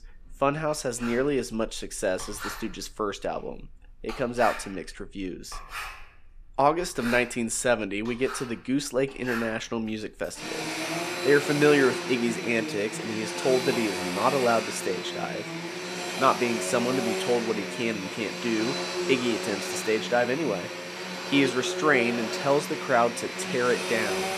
Funhouse has nearly as much success as the Stooges' first album. It comes out to mixed reviews. August of 1970, we get to the Goose Lake International Music Festival. They are familiar with Iggy's antics, and he is told that he is not allowed to stage dive. Not being someone to be told what he can and can't do, Iggy attempts to stage dive anyway. He is restrained and tells the crowd to tear it down.